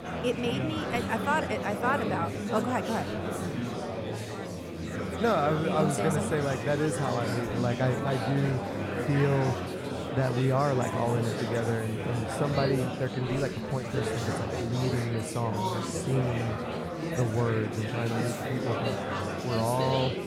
it made yeah. me. I, I thought I thought about. Oh, go ahead. Go ahead. No, I, w- I was going to say like that is how I lead. Like I I do feel that we are like all in it together and and somebody there can be like a point person that's like leading the song or singing the words and trying to lead the people, but we're all